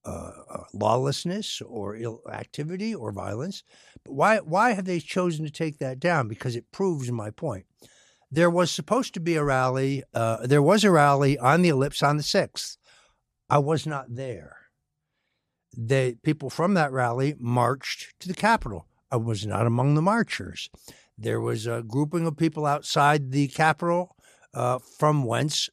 uh, uh, lawlessness or ill activity or violence, but why? Why have they chosen to take that down? Because it proves my point. There was supposed to be a rally. Uh, there was a rally on the Ellipse on the sixth. I was not there. The people from that rally marched to the Capitol. I was not among the marchers. There was a grouping of people outside the Capitol, uh, from whence